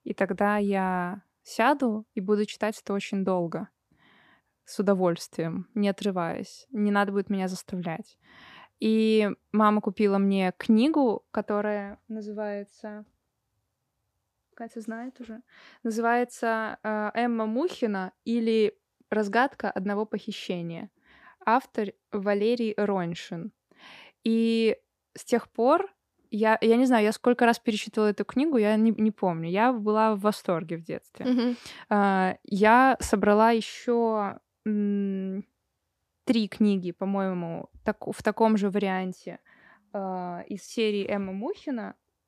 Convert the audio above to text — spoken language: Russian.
И тогда я сяду и буду читать это очень долго, с удовольствием, не отрываясь, не надо будет меня заставлять. И мама купила мне книгу, которая называется... Катя знает уже? Называется Эмма Мухина или разгадка одного похищения, автор Валерий Роншин. И с тех пор... Я, я не знаю, я сколько раз перечитывала эту книгу, я не, не помню. Я была в восторге в детстве. Mm-hmm. Uh, я собрала еще м- три книги по-моему, так- в таком же варианте uh, из серии Эммы Мухина.